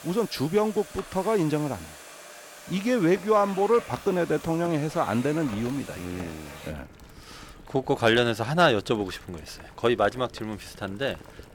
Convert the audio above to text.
우선 주변국부터가 인정을 안 해요. 이게 외교 안보를 박근혜 대통령이 해서 안 되는 이유입니다. 이게 음. 네. 그거 관련해서 하나 여쭤보고 싶은 거 있어요. 거의 마지막 질문 비슷한데